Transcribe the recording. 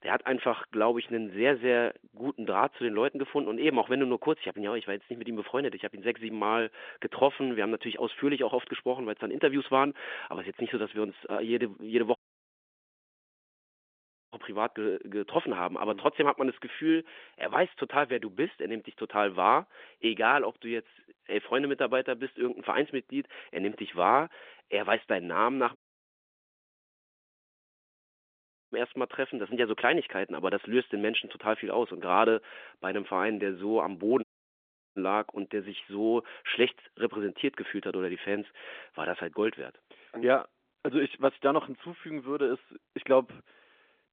der hat einfach, glaube ich, einen sehr, sehr guten Draht zu den Leuten gefunden und eben auch wenn du nur kurz, ich habe ja, ich war jetzt nicht mit ihm befreundet, ich habe ihn sechs sieben Mal getroffen, wir haben natürlich ausführlich auch oft gesprochen, weil es dann Interviews waren, aber es ist jetzt nicht so, dass wir uns äh, jede, jede Woche privat ge- getroffen haben. Aber mhm. trotzdem hat man das Gefühl, er weiß total, wer du bist, er nimmt dich total wahr, egal, ob du jetzt ey, Freunde, Mitarbeiter. Bist irgendein Vereinsmitglied, er nimmt dich wahr, er weiß deinen Namen nach dem ersten Mal treffen. Das sind ja so Kleinigkeiten, aber das löst den Menschen total viel aus. Und gerade bei einem Verein, der so am Boden lag und der sich so schlecht repräsentiert gefühlt hat oder die Fans, war das halt Gold wert. Ja, also, ich, was ich da noch hinzufügen würde, ist, ich glaube,